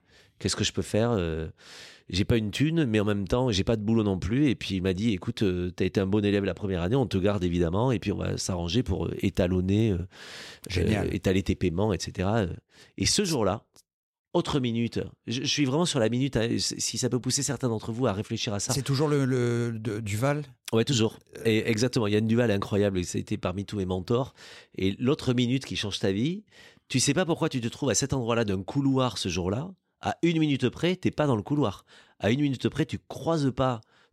qu'est-ce que je peux faire, euh, j'ai pas une thune, mais en même temps, j'ai pas de boulot non plus, et puis il m'a dit écoute, euh, t'as été un bon élève la première année, on te garde évidemment, et puis on va s'arranger pour étalonner, euh, euh, étaler tes paiements, etc. Et ce jour-là, autre minute, je suis vraiment sur la minute, hein, si ça peut pousser certains d'entre vous à réfléchir à ça. C'est toujours le, le, le Duval Ouais, toujours. Euh... Et exactement, Yann y est Duval incroyable et a été parmi tous mes mentors. Et l'autre minute qui change ta vie, tu sais pas pourquoi tu te trouves à cet endroit-là d'un couloir ce jour-là À une minute près, tu pas dans le couloir. À une minute près, tu croises pas